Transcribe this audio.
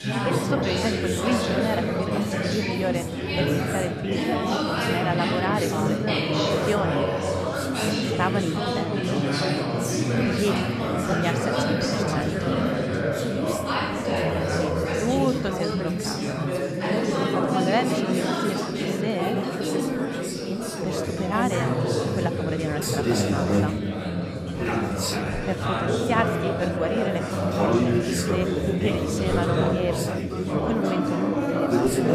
E la sua priorità in quel momento non era capire la strategia migliore per iniziare il business, ma era lavorare sulle convinzioni che le stavano impedendo di impegnarsi al 100%. Che tutto si è sbloccato. È stato quando lei ha deciso di investire su di sé. Per superare quella paura di non essere abbastanza? Per potenziarsi, per guarire le, le ferite dentro di sé che le dicevano che in quel momento non poteva,